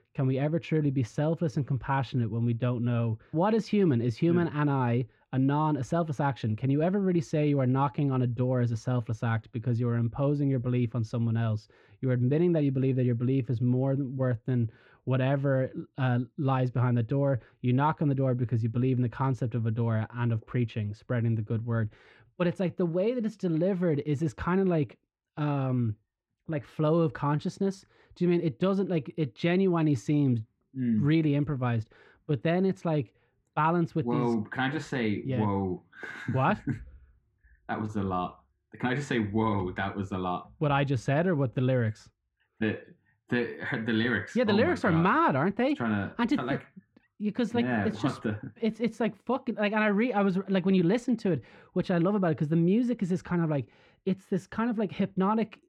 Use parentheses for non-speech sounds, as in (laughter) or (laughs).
can we ever truly be selfless and compassionate when we don't know what is human is human yeah. and i a non a selfless action can you ever really say you are knocking on a door as a selfless act because you are imposing your belief on someone else you are admitting that you believe that your belief is more worth than whatever uh, lies behind the door you knock on the door because you believe in the concept of a door and of preaching spreading the good word but it's like the way that it's delivered is this kind of like um, like flow of consciousness. Do you mean it doesn't like it? Genuinely seems mm. really improvised, but then it's like balance with whoa, these. Can I just say yeah. whoa? What? (laughs) that was a lot. Can I just say whoa? That was a lot. What I just said or what the lyrics? The the, the lyrics. Yeah, the oh lyrics are God. mad, aren't they? I trying to and did I like because like yeah, it's just it's, it's like fucking like and I re I was like when you listen to it, which I love about it because the music is this kind of like it's this kind of like hypnotic.